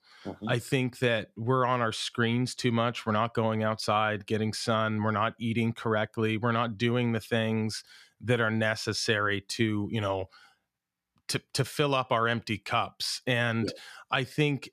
i think that we're on our screens too much we're not going outside getting sun we're not eating correctly we're not doing the things that are necessary to you know to, to fill up our empty cups, and yeah. I think